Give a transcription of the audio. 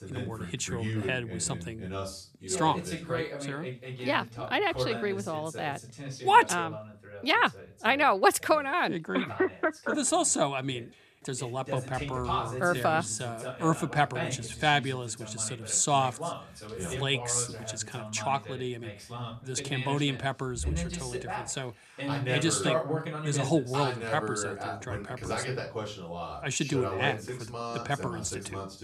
you know, more to hit you over the head with something strong, right, Sarah? Yeah, I'd actually agree with all of that. What? Um, yeah. I know what's going on. I agree. but there's also, I mean, there's Aleppo pepper or Urfa. There's, uh, Urfa pepper, which is fabulous, which is sort of soft flakes, which is kind of chocolatey. I mean, there's Cambodian peppers, which are totally different. So, I just think there's a whole world of peppers out there, dried peppers, and I should do an ad for the, the Pepper Institute,